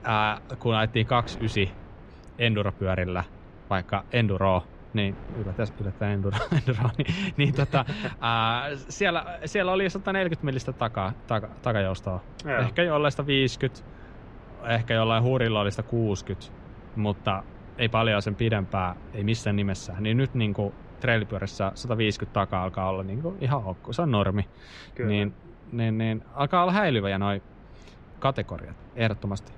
ää, kun ajettiin 29 Enduro-pyörillä, vaikka enduro niin yllättäen, enduro, niin, niin tota, ää, siellä, siellä oli 140 millistä taka, taka, taka Ehkä jollain 50, ehkä jollain huurilla oli 60, mutta ei paljon sen pidempää, ei missään nimessä. Niin nyt niinku 150 takaa alkaa olla niin kuin, ihan ok, se on normi. Niin, niin, niin, alkaa olla häilyvä ja kategoriat ehdottomasti.